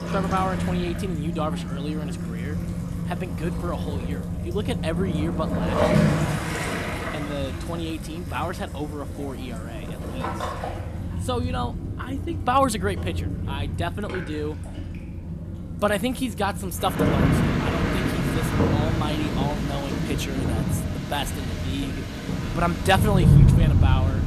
Trevor Bauer in 2018 and U Darvish earlier in his career, have been good for a whole year. If you look at every year but last year and the 2018, Bauer's had over a four ERA at least. So, you know. I think Bauer's a great pitcher. I definitely do. But I think he's got some stuff to learn still. I don't think he's this almighty, all knowing pitcher that's the best in the league. But I'm definitely a huge fan of Bauer.